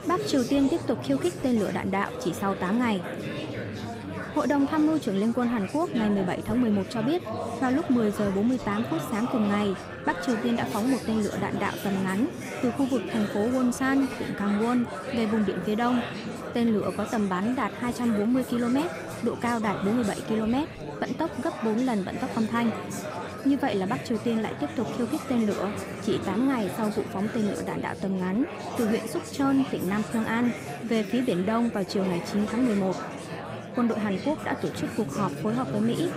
Bắc Triều Tiên tiếp tục khiêu khích tên lửa đạn đạo chỉ sau 8 ngày. Hội đồng tham mưu trưởng Liên quân Hàn Quốc ngày 17 tháng 11 cho biết vào lúc 10 giờ 48 phút sáng cùng ngày, Bắc Triều Tiên đã phóng một tên lửa đạn đạo tầm ngắn từ khu vực thành phố Wonsan, tỉnh Kangwon, về vùng biển phía đông. Tên lửa có tầm bắn đạt 240 km, độ cao đạt 47 km, vận tốc gấp 4 lần vận tốc âm thanh. Như vậy là Bắc Triều Tiên lại tiếp tục khiêu khích tên lửa chỉ 8 ngày sau vụ phóng tên lửa đạn đạo tầm ngắn từ huyện Súc tỉnh Nam Pyong An, về phía biển Đông vào chiều ngày 9 tháng 11 quân đội Hàn Quốc đã tổ chức cuộc họp phối hợp với Mỹ